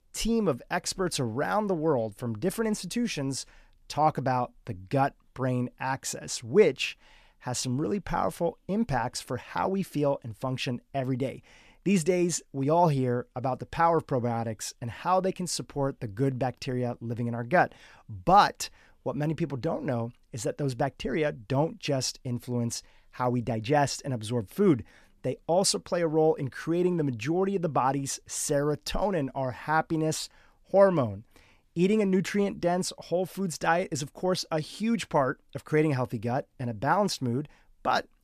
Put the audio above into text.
team of experts around the world from different institutions talk about the gut-brain axis, which has some really powerful impacts for how we feel and function every day. These days we all hear about the power of probiotics and how they can support the good bacteria living in our gut. But what many people don't know is that those bacteria don't just influence how we digest and absorb food, they also play a role in creating the majority of the body's serotonin, our happiness hormone. Eating a nutrient-dense whole foods diet is of course a huge part of creating a healthy gut and a balanced mood, but